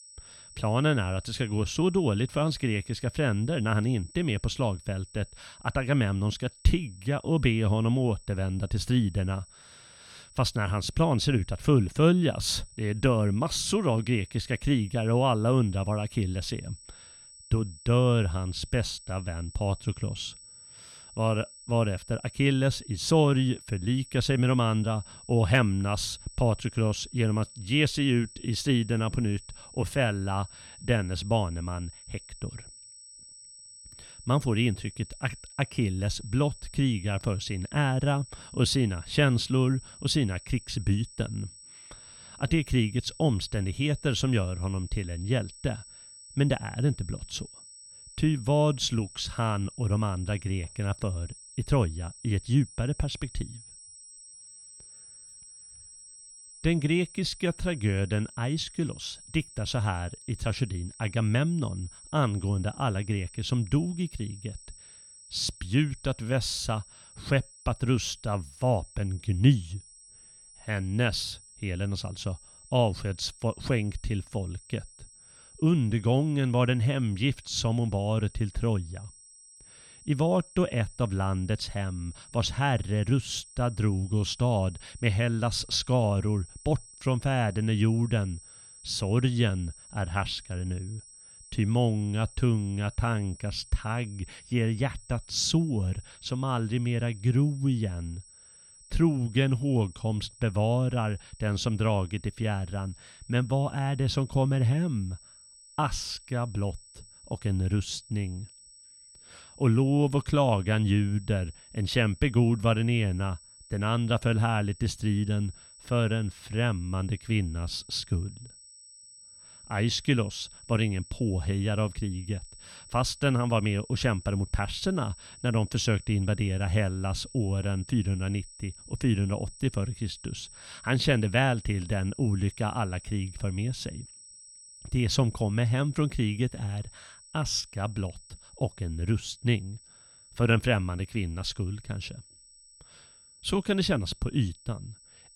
Planen är att det ska gå så dåligt för hans grekiska fränder när han inte är med på slagfältet att Agamemnon ska tigga och be honom återvända till striderna. Fast när hans plan ser ut att fullföljas, det dör massor av grekiska krigare och alla undrar var Akilles är. Då dör hans bästa vän Patroklos. Var Varefter Achilles i sorg förlikar sig med de andra och hämnas Patrikros genom att ge sig ut i striderna på nytt och fälla dennes baneman Hektor. Man får intrycket att Achilles blott krigar för sin ära och sina känslor och sina krigsbyten. Att det är krigets omständigheter som gör honom till en hjälte. Men det är inte blott så. Ty vad slogs han och de andra grekerna för i Troja i ett djupare perspektiv. Den grekiska tragöden Aiskulos diktar så här i tragedin Agamemnon angående alla greker som dog i kriget. Spjutat att vässa, skepp rusta, vapen gny. Hennes, Helenas alltså, skänkt till folket. Undergången var den hemgift som hon bar till Troja. I vart och ett av landets hem vars herre rusta drog och stad med Hellas skaror bort från färden i jorden. Sorgen är härskare nu. Ty många tunga tankars tagg ger hjärtats sår som aldrig mera gro igen. Trogen hågkomst bevarar den som dragit i fjärran. Men vad är det som kommer hem? Aska, blått och en rustning. Och lov och klagan ljuder, en kämpegod god var den ena, den andra föll härligt i striden för en främmande kvinnas skull. Aeschylus var ingen påhejare av kriget, fastän han var med och kämpade mot perserna när de försökte invadera Hellas åren 490 och 480 f.Kr. Han kände väl till den olycka alla krig för med sig. Det som kommer hem från kriget är aska blått och en rustning. För den främmande kvinnas skull kanske. Så kan det kännas på ytan.